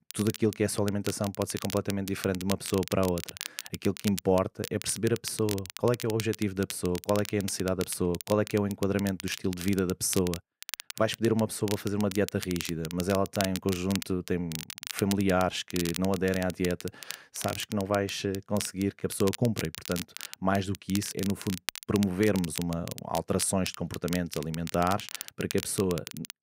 tudo aquilo que é a sua alimentação pode ser completamente diferente de uma pessoa para a outra. Aquilo que importa é perceber a pessoa: qual é que é o objetivo da pessoa, qual é que é a necessidade da pessoa, qual é que é o enquadramento do estilo de vida da pessoa. Vais pedir uma pessoa a fazer uma dieta rígida, mas ela tem um conjunto, tem familiares que não aderem à dieta, sabes que não vais conseguir que a pessoa cumpra. E, portanto, mais do que isso é, no fundo, promovermos uma alterações de comportamentos alimentares para que a pessoa